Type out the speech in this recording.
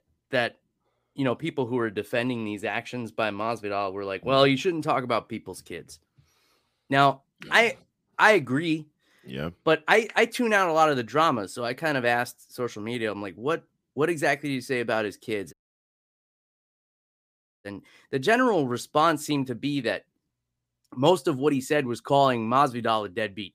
that you know people who were defending these actions by Masvidal were like, well, you shouldn't talk about people's kids. Now, yeah. I I agree. Yeah. But I I tune out a lot of the drama. so I kind of asked social media. I'm like, what? what exactly do you say about his kids and the general response seemed to be that most of what he said was calling masvidal a deadbeat